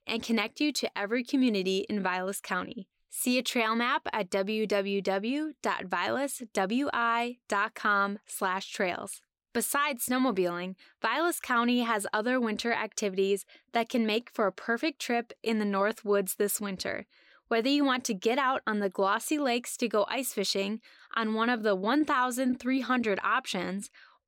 and connect you to every community in vilas county see a trail map at www.vilaswi.com slash trails besides snowmobiling vilas county has other winter activities that can make for a perfect trip in the north woods this winter whether you want to get out on the glossy lakes to go ice fishing on one of the 1300 options